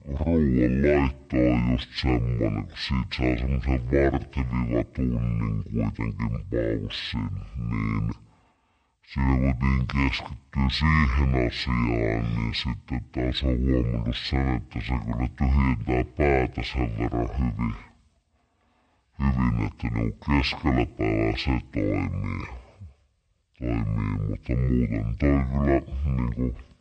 ruoan laitto on just semmoinen, kun siitä saa semmoisen vartin-tunnin kuitenkin paussin, niin siinä kuitenkin keskittyy siihen asiaan, niin sitten taas on huomannut sen, että se kyllä tyhjentää päätä sen verran hyvin, hyvin että niin keskellä päivää se toimii. toimii. Mutta muuten niin toi kyllä niin